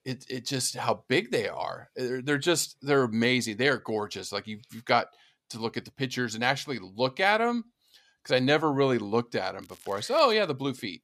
It it just how big they are. They're, they're just they're amazing. They are gorgeous. Like you've, you've got to look at the pictures and actually look at them because I never really looked at them before. I said, "Oh yeah, the blue feet."